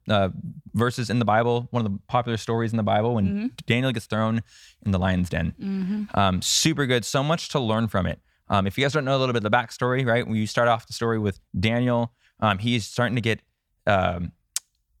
uh, verses in the Bible. One of the popular stories in the Bible when mm-hmm. Daniel gets thrown in the lion's den. Mm-hmm. Um, super good. So much to learn from it. Um, if you guys don't know a little bit of the backstory, right? When you start off the story with Daniel, um, he's starting to get um,